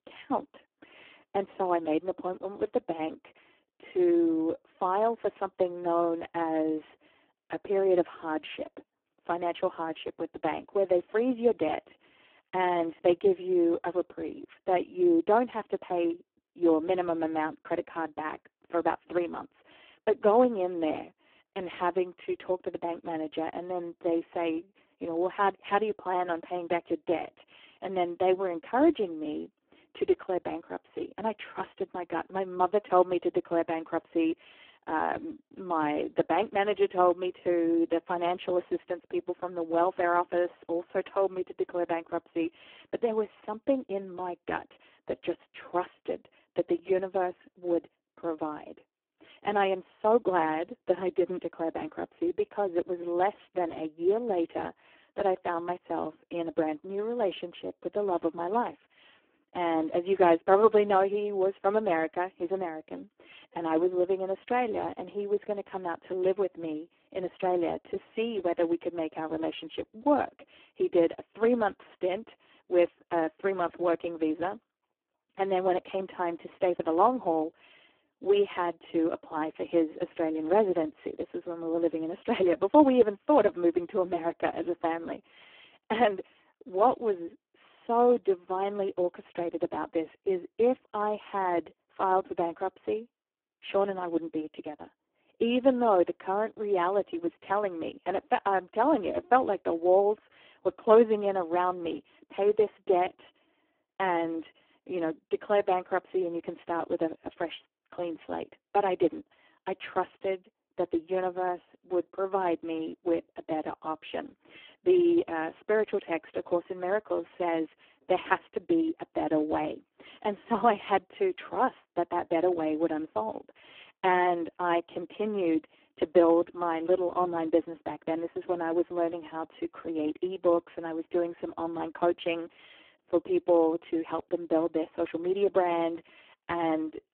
And so I made an appointment with the bank to file for something known as a period of hardship, financial hardship with the bank, where they freeze your debt and they give you a reprieve that you don't have to pay your minimum amount credit card back for about three months. But going in there and having to talk to the bank manager, and then they say, you know, well, how, how do you plan on paying back your debt? And then they were encouraging me. To declare bankruptcy, and I trusted my gut. My mother told me to declare bankruptcy. Um, my the bank manager told me to. The financial assistance people from the welfare office also told me to declare bankruptcy. But there was something in my gut that just trusted that the universe would provide. And I am so glad that I didn't declare bankruptcy because it was less than a year later that I found myself in a brand new relationship with the love of my life. And as you guys probably know, he was from America. He's American. And I was living in Australia, and he was going to come out to live with me in Australia to see whether we could make our relationship work. He did a three month stint with a three month working visa. And then when it came time to stay for the long haul, we had to apply for his Australian residency. This was when we were living in Australia, before we even thought of moving to America as a family. And what was so divinely orchestrated about this is if i had filed for bankruptcy sean and i wouldn't be together even though the current reality was telling me and it fe- i'm telling you it felt like the walls were closing in around me pay this debt and you know declare bankruptcy and you can start with a, a fresh clean slate but i didn't i trusted that the universe would provide me with a better option. The uh, spiritual text, of course, in miracles says there has to be a better way, and so I had to trust that that better way would unfold. And I continued to build my little online business back then. This is when I was learning how to create eBooks and I was doing some online coaching for people to help them build their social media brand and